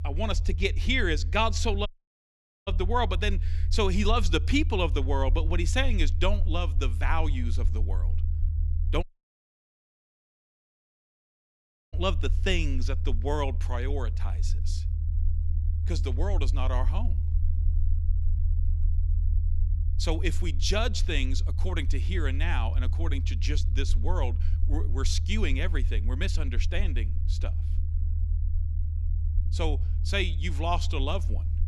i want us to get here is god so loved the world but then so he loves the people of the world but what he's saying is don't love the values of the world don't love the things that the world prioritizes because the world is not our home. So, if we judge things according to here and now and according to just this world, we're, we're skewing everything, we're misunderstanding stuff. So, say you've lost a loved one,